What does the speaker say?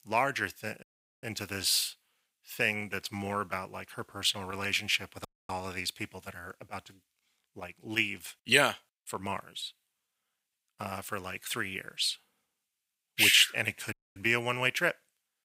larger thing into this thing that's more about like her personal relationship with all of these people that are about to like leave yeah for mars uh for like three years which and it could be a one way trip